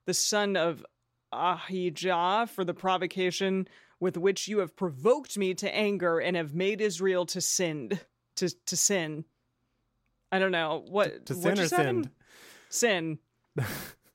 the son of Ahijah, for the provocation with which you have provoked me to anger and have made Israel to sin To to sin. I don't know what to what sin you or sin. Sin.